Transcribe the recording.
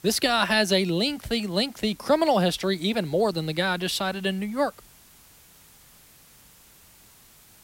this guy has a lengthy lengthy criminal history even more than the guy I just cited in new york